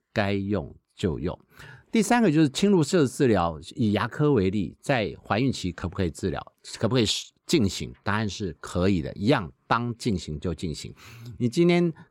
，该用就用。第三个就是侵入式治疗，以牙科为例，在怀孕期可不可以治疗？可不可以进行？答案是可以的，一样。当进行就进行，你今天